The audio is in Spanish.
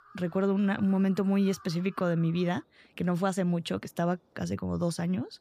Recuerdo una, un momento muy específico de mi vida, que no fue hace mucho, que estaba hace como dos años,